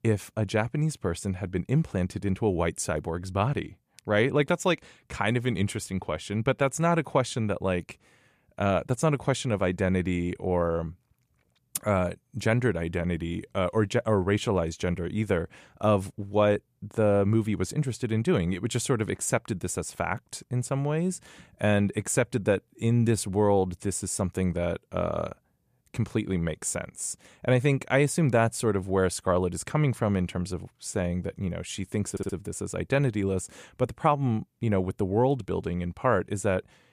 if a Japanese person had been implanted into a white cyborg's body? Right? Like, that's like kind of an interesting question, but that's not a question that, like, uh, that's not a question of identity or. Uh, gendered identity uh, or ge- or racialized gender, either of what the movie was interested in doing, it just sort of accepted this as fact in some ways, and accepted that in this world, this is something that uh, completely makes sense. And I think I assume that's sort of where Scarlet is coming from in terms of saying that you know she thinks of this as identityless. But the problem, you know, with the world building in part is that